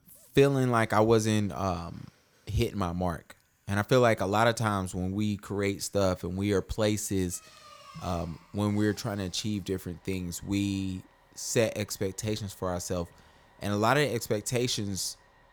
feeling like I wasn't um, hitting my mark. And I feel like a lot of times when we create stuff and we are places um, when we're trying to achieve different things, we set expectations for ourselves. And a lot of the expectations,